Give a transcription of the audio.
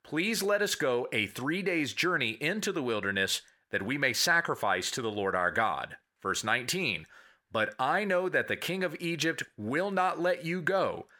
please let us go a three days journey into the wilderness that we may sacrifice to the Lord our God. Verse 19 But I know that the king of Egypt will not let you go